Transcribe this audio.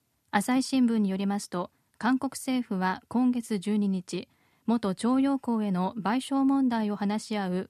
朝日新聞によりますと、韓国政府は今月12日、元徴用工への賠償問題を話し合う